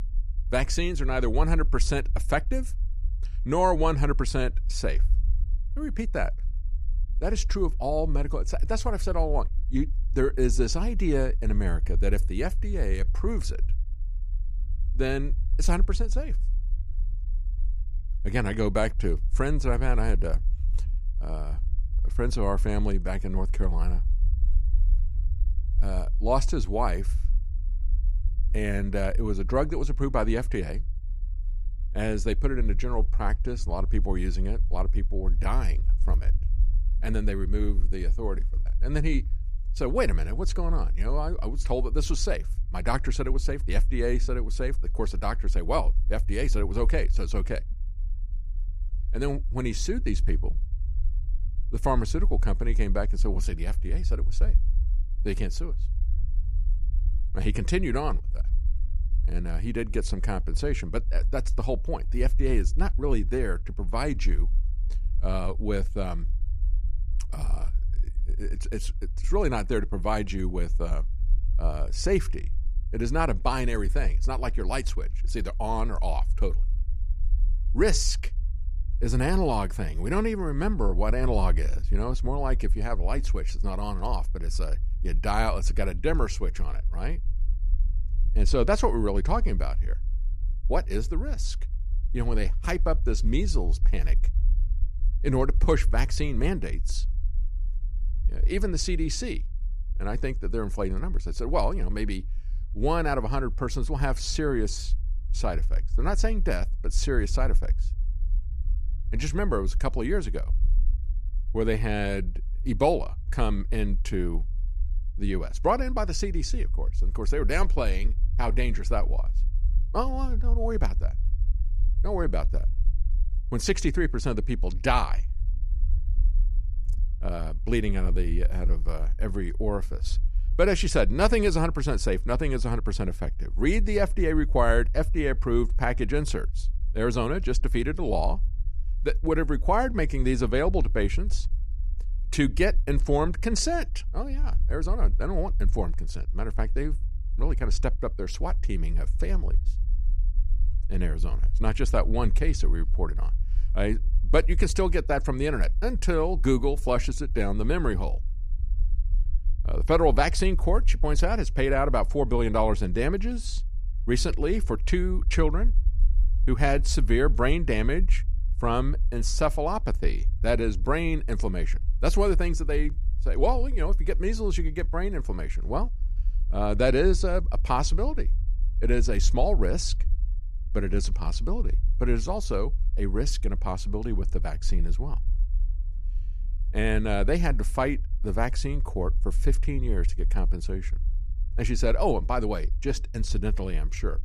vaccines are neither 100% effective nor 100% safe. Let me repeat that. That is true of all medical. That's what I've said all along. You, there is this idea in America that if the FDA approves it, then it's 100% safe. Again, I go back to friends that I've had. I had uh, uh, friends of our family back in North Carolina uh, lost his wife. And uh, it was a drug that was approved by the FDA. As they put it into general practice, a lot of people were using it. A lot of people were dying from it. And then they removed the authority for that. And then he said, wait a minute, what's going on? You know, I, I was told that this was safe. My doctor said it was safe. The FDA said it was safe. Of course, the doctors say, well, the FDA said it was okay. So it's okay. And then when he sued these people, the pharmaceutical company came back and said, "Well, see, the FDA said it was safe; they can't sue us." Well, he continued on with that, and uh, he did get some compensation. But th- that's the whole point: the FDA is not really there to provide you uh, with, um, uh, it's, it's, its really not there to provide you with uh, uh, safety. It is not a binary thing. It's not like your light switch; it's either on or off, totally. Risk. Is an analog thing. We don't even remember what analog is. You know, it's more like if you have a light switch that's not on and off, but it's a you dial. It's got a dimmer switch on it, right? And so that's what we're really talking about here. What is the risk? You know, when they hype up this measles panic in order to push vaccine mandates, you know, even the CDC, and I think that they're inflating the numbers. They said, well, you know, maybe one out of hundred persons will have serious side effects. They're not saying death, but serious side effects. And just remember, it was a couple of years ago where they had Ebola come into the U.S., brought in by the CDC, of course. And of course, they were downplaying how dangerous that was. Oh, well, don't worry about that. Don't worry about that. When 63% of the people die uh, bleeding out of, the, out of uh, every orifice. But as she said, nothing is 100% safe, nothing is 100% effective. Read the FDA required, FDA approved package inserts. Arizona just defeated a law. That would have required making these available to patients to get informed consent. Oh, yeah, Arizona, they don't want informed consent. Matter of fact, they've really kind of stepped up their SWAT teaming of families in Arizona. It's not just that one case that we reported on. Uh, but you can still get that from the internet until Google flushes it down the memory hole. Uh, the federal vaccine court, she points out, has paid out about $4 billion in damages recently for two children who had severe brain damage from encephalopathy, that is brain inflammation. that's one of the things that they say, well, you know, if you get measles, you could get brain inflammation. well, uh, that is a, a possibility. it is a small risk, but it is a possibility. but it is also a risk and a possibility with the vaccine as well. and uh, they had to fight the vaccine court for 15 years to get compensation. and she said, oh, and by the way, just incidentally, i'm sure,